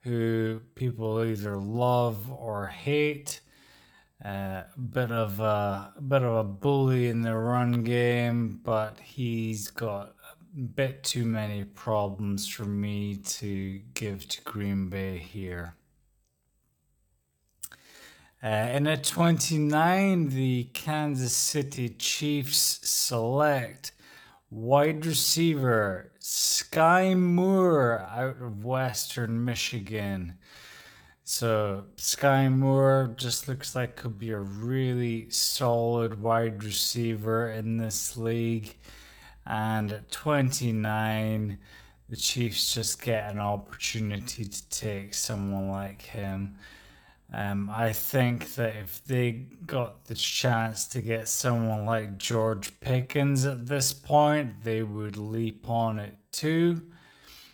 who people either love or hate. Uh, a, bit of a, a bit of a bully in the run game, but he's got a bit too many problems for me to give to Green Bay here. In uh, at twenty nine, the Kansas City Chiefs select wide receiver Sky Moore out of Western Michigan. So Sky Moore just looks like could be a really solid wide receiver in this league. And at twenty nine, the Chiefs just get an opportunity to take someone like him. Um, I think that if they got the chance to get someone like George Pickens at this point, they would leap on it too.